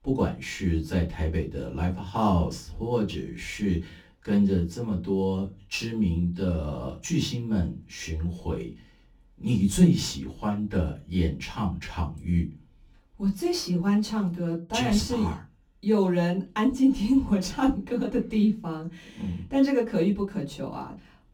不管是在台北的 Live House，或者是跟着这么多知名的巨星们巡回，你最喜欢的演唱场域？我最喜欢唱歌，当然是。有人安静听我唱歌的地方、嗯，但这个可遇不可求啊